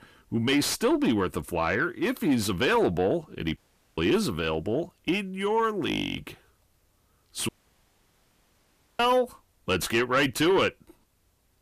Who may still be worth a flyer if he's available, and he probably is available, in your league. So, Appel? Let's get right to it.